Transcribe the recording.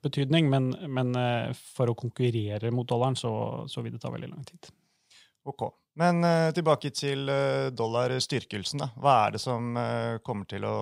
betydning, men, men for å konkurrere mot dollaren så, så vil det ta veldig lang tid. Ok. Men tilbake til dollarstyrkelsen. Da. Hva er det som kommer til